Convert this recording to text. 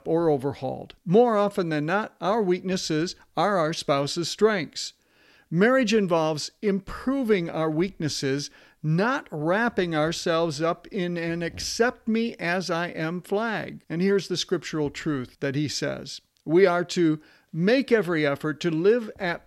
or overhauled. More often than not, our weaknesses are our spouse's strengths. Marriage involves improving our weaknesses, not wrapping ourselves up in an accept me as I am flag. And here's the scriptural truth that he says We are to make every effort to live at